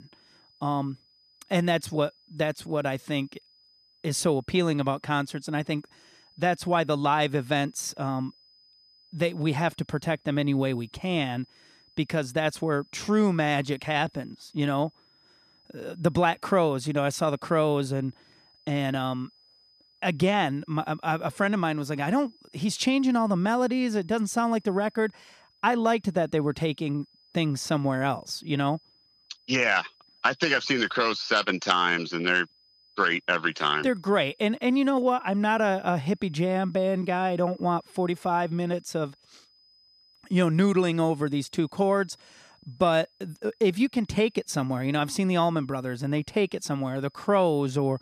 Um and that's what that's what I think is so appealing about concerts and I think that's why the live events um, they we have to protect them any way we can because that's where true magic happens you know uh, the black crows you know I saw the crows and and um again my, a friend of mine was like I don't he's changing all the melodies it doesn't sound like the record I liked that they were taking things somewhere else you know yeah I think I've seen the crows seven times and they're great every time they're great and and you know what i'm not a, a hippie jam band guy i don't want 45 minutes of you know noodling over these two chords but if you can take it somewhere you know i've seen the allman brothers and they take it somewhere the crows or